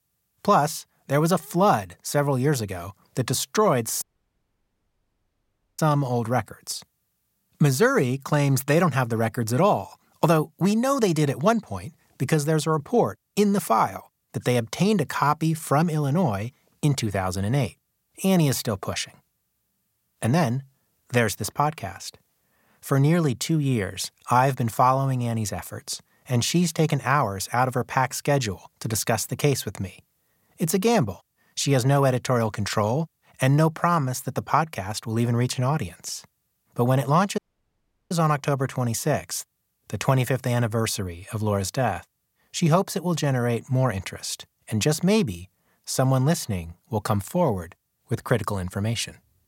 Plus, there was a flood several years ago that destroyed some old records. Missouri claims they don't have the records at all, although we know they did at one point because there's a report in the file that they obtained a copy from Illinois. In 2008, Annie is still pushing. And then there's this podcast. For nearly two years, I've been following Annie's efforts, and she's taken hours out of her packed schedule to discuss the case with me. It's a gamble. She has no editorial control and no promise that the podcast will even reach an audience. But when it launches on October 26th, the 25th anniversary of Laura's death, she hopes it will generate more interest and just maybe. Someone listening will come forward with critical information.